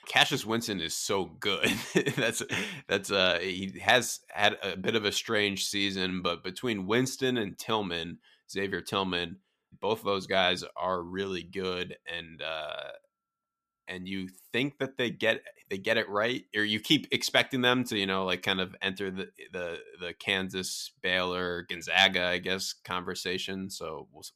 Cassius Winston is so good. that's that's uh, he has had a bit of a strange season, but between Winston and Tillman, Xavier Tillman, both of those guys are really good. And uh, and you think that they get they get it right, or you keep expecting them to, you know, like kind of enter the the the Kansas, Baylor, Gonzaga, I guess, conversation. So we'll